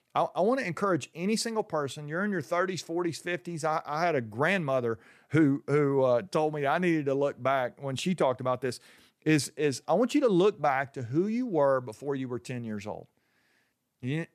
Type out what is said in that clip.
I, I want to encourage any single person, you're in your 30s, 40s, 50s. I, I had a grandmother who, who uh, told me I needed to look back when she talked about this. Is, is i want you to look back to who you were before you were 10 years old